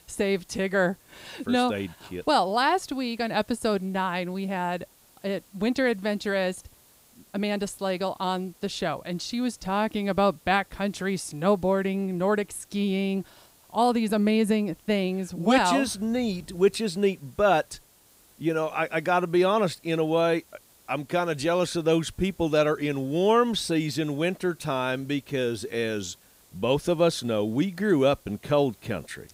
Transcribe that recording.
Save Tigger. First no, aid kit. Well, last week on episode nine, we had a winter adventurist Amanda Slagle on the show, and she was talking about backcountry snowboarding, Nordic skiing. All these amazing things. Wow. Which is neat, which is neat, but you know, I, I gotta be honest, in a way, I'm kinda jealous of those people that are in warm season winter time because as both of us know, we grew up in cold country.